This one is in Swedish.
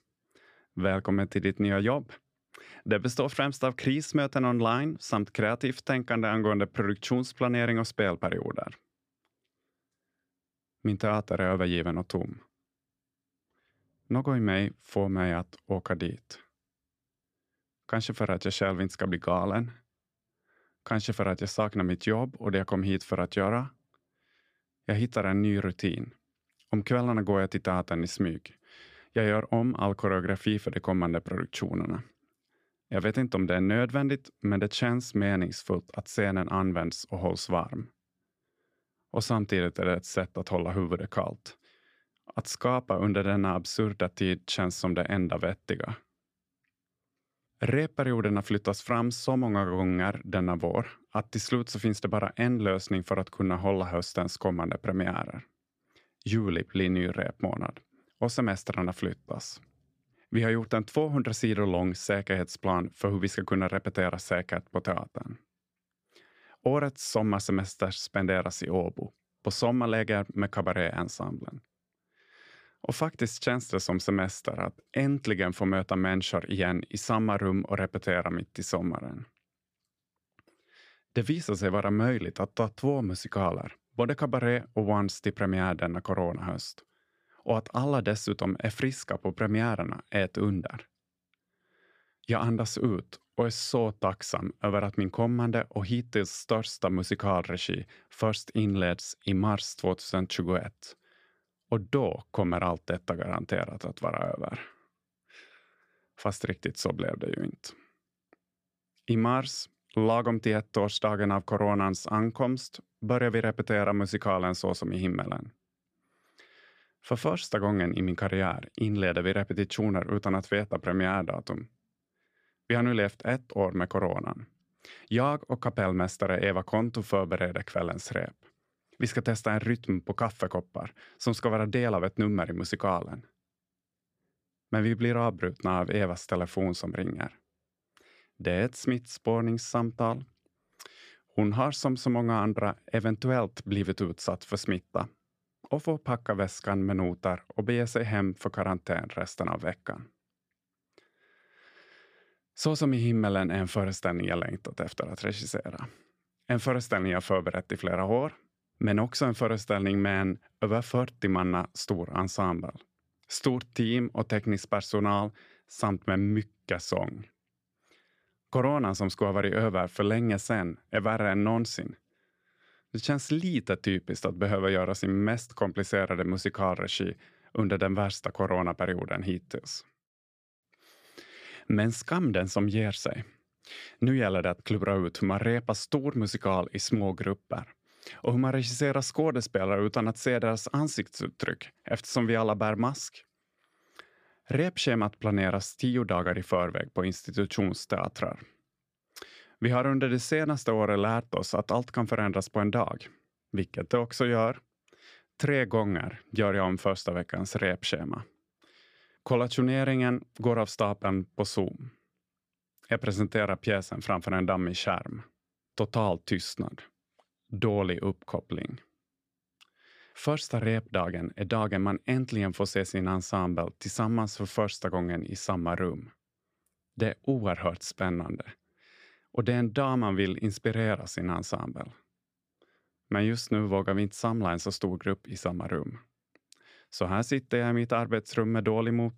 Välkommen till ditt nya jobb. Det består främst av krismöten online samt kreativt tänkande angående produktionsplanering och spelperioder. Min teater är övergiven och tom. Något i mig får mig att åka dit. Kanske för att jag själv inte ska bli galen. Kanske för att jag saknar mitt jobb och det jag kom hit för att göra. Jag hittar en ny rutin. Om kvällarna går jag till teatern i smyg. Jag gör om all koreografi för de kommande produktionerna. Jag vet inte om det är nödvändigt, men det känns meningsfullt att scenen används och hålls varm. Och samtidigt är det ett sätt att hålla huvudet kallt. Att skapa under denna absurda tid känns som det enda vettiga. Repperioderna flyttas fram så många gånger denna vår att till slut så finns det bara en lösning för att kunna hålla höstens kommande premiärer. Juli blir ny repmånad och semestrarna flyttas. Vi har gjort en 200 sidor lång säkerhetsplan för hur vi ska kunna repetera säkert på teatern. Årets sommarsemester spenderas i Åbo, på sommarläger med Cabaret-ensemblen. Och faktiskt känns det som semester att äntligen få möta människor igen i samma rum och repetera mitt i sommaren. Det visar sig vara möjligt att ta två musikaler, både Kabaré och Once till premiär denna coronahöst och att alla dessutom är friska på premiärerna är ett under. Jag andas ut och är så tacksam över att min kommande och hittills största musikalregi först inleds i mars 2021. Och då kommer allt detta garanterat att vara över. Fast riktigt så blev det ju inte. I mars, lagom till ettårsdagen av coronans ankomst, börjar vi repetera musikalen Så som i himmelen. För första gången i min karriär inleder vi repetitioner utan att veta premiärdatum. Vi har nu levt ett år med coronan. Jag och kapellmästare Eva Konto förbereder kvällens rep. Vi ska testa en rytm på kaffekoppar som ska vara del av ett nummer i musikalen. Men vi blir avbrutna av Evas telefon som ringer. Det är ett smittspårningssamtal. Hon har som så många andra eventuellt blivit utsatt för smitta och få packa väskan med noter och bege sig hem för karantän resten av veckan. Så som i himmelen är en föreställning jag längtat efter att regissera. En föreställning jag förberett i flera år, men också en föreställning med en över 40 manna stor ensemble, stort team och teknisk personal samt med mycket sång. Coronan som ska ha varit över för länge sedan är värre än någonsin. Det känns lite typiskt att behöva göra sin mest komplicerade musikalregi under den värsta coronaperioden hittills. Men skam den som ger sig. Nu gäller det att klura ut hur man repar stor musikal i små grupper. Och hur man regisserar skådespelare utan att se deras ansiktsuttryck, eftersom vi alla bär mask. Repschemat planeras tio dagar i förväg på institutionsteatrar. Vi har under det senaste året lärt oss att allt kan förändras på en dag, vilket det också gör. Tre gånger gör jag om första veckans repschema. Kollationeringen går av stapeln på Zoom. Jag presenterar pjäsen framför en dammig skärm. Totalt tystnad. Dålig uppkoppling. Första repdagen är dagen man äntligen får se sin ensemble tillsammans för första gången i samma rum. Det är oerhört spännande och det är en dag man vill inspirera sin ensemble. Men just nu vågar vi inte samla en så stor grupp i samma rum. Så här sitter jag i mitt arbetsrum med dålig